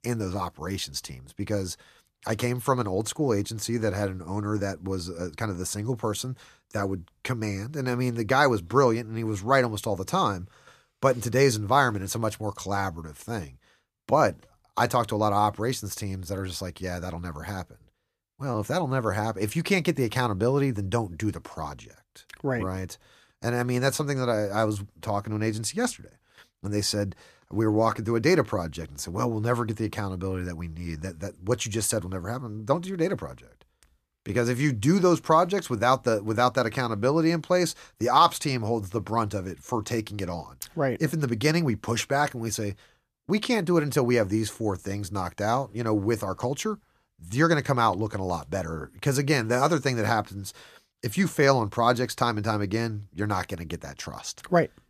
in those operations teams because I came from an old school agency that had an owner that was a, kind of the single person that would command, and I mean the guy was brilliant and he was right almost all the time. But in today's environment, it's a much more collaborative thing. But I talked to a lot of operations teams that are just like, "Yeah, that'll never happen." Well, if that'll never happen, if you can't get the accountability, then don't do the project. Right. Right. And I mean, that's something that I, I was talking to an agency yesterday, and they said. We were walking through a data project and said, Well, we'll never get the accountability that we need. That that what you just said will never happen. Don't do your data project. Because if you do those projects without the without that accountability in place, the ops team holds the brunt of it for taking it on. Right. If in the beginning we push back and we say, We can't do it until we have these four things knocked out, you know, with our culture, you're gonna come out looking a lot better. Because again, the other thing that happens, if you fail on projects time and time again, you're not gonna get that trust. Right.